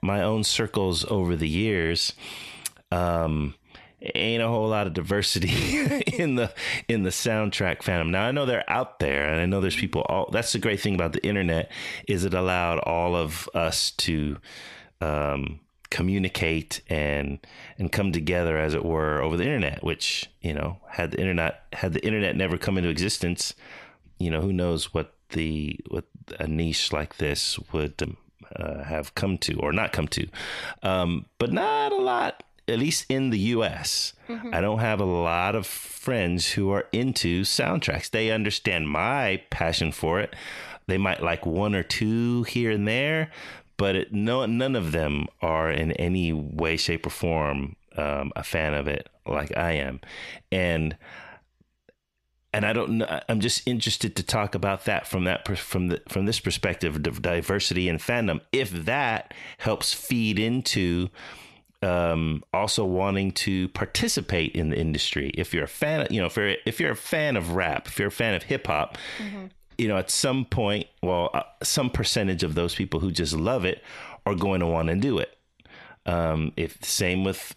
my own circles over the years, um, ain't a whole lot of diversity in the in the soundtrack phantom now I know they're out there and I know there's people all that's the great thing about the internet is it allowed all of us to um, communicate and and come together as it were over the internet which you know had the internet had the internet never come into existence you know who knows what the what a niche like this would uh, have come to or not come to um, but not a lot. At least in the U.S., mm-hmm. I don't have a lot of friends who are into soundtracks. They understand my passion for it. They might like one or two here and there, but it, no, none of them are in any way, shape, or form um, a fan of it like I am. And and I don't know. I'm just interested to talk about that from that from the from this perspective of diversity and fandom. If that helps feed into. Um, also, wanting to participate in the industry. If you're a fan, of, you know, are if you're, if you're a fan of rap, if you're a fan of hip hop, mm-hmm. you know, at some point, well, uh, some percentage of those people who just love it are going to want to do it. Um, if same with